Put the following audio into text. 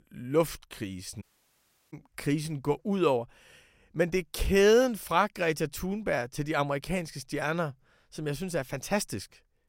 luftkrisen, hvem krisen går ud over. Men det er kæden fra Greta Thunberg til de amerikanske stjerner, som jeg synes er fantastisk.